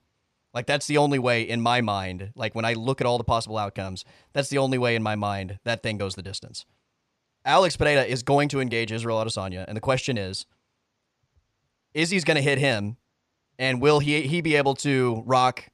Like that's the only way in my mind. Like when I look at all the possible outcomes, that's the only way in my mind that thing goes the distance. Alex Pineda is going to engage Israel Adesanya, and the question is: Is he's going to hit him, and will he he be able to rock